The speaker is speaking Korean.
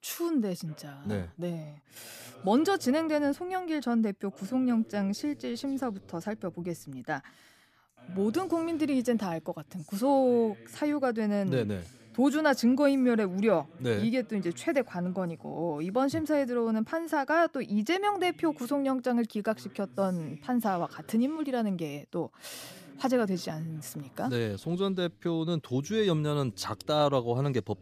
추운데 진짜. 네. 네, 먼저 진행되는 송영길 전 대표 구속영장 실질 심사부터 살펴보겠습니다. 모든 국민들이 이제 다알것 같은 구속 사유가 되는 네네. 도주나 증거인멸의 우려. 네. 이게 또 이제 최대 관건이고 이번 심사에 음. 들어오는 판사가 또 이재명 대표 구속영장을 기각시켰던 판사와 같은 인물이라는 게 또. 화제가 되지 않습니까? 네, 송전 대표는 도주의 염려는 작다라고 하는 게